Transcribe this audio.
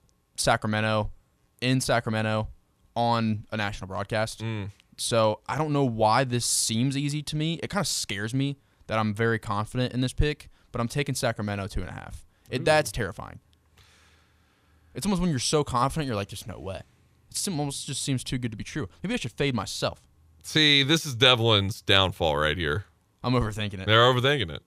Sacramento, in Sacramento, on a national broadcast. Mm. So I don't know why this seems easy to me. It kind of scares me that I'm very confident in this pick, but I'm taking Sacramento two and a half. It Ooh. that's terrifying. It's almost when you're so confident, you're like, just no way. It almost just seems too good to be true. Maybe I should fade myself. See, this is Devlin's downfall right here. I'm overthinking it. They're overthinking it.